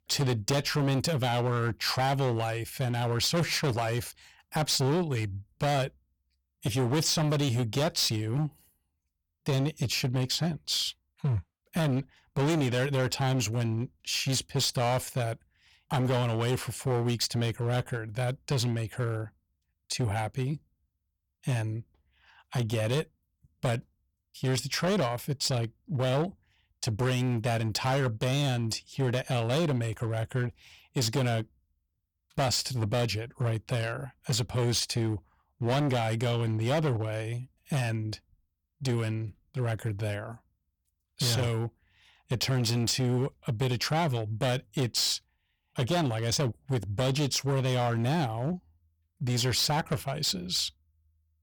to the detriment of our travel life and our social life. Absolutely. But if you're with somebody who gets you, then it should make sense. Hmm. And believe me, there, there are times when she's pissed off that I'm going away for four weeks to make a record. That doesn't make her too happy. And I get it. But here's the trade off it's like, well, to bring that entire band here to LA to make a record is going to bust the budget right there, as opposed to one guy going the other way and doing the record there. Yeah. So it turns into a bit of travel. But it's, again, like I said, with budgets where they are now, these are sacrifices.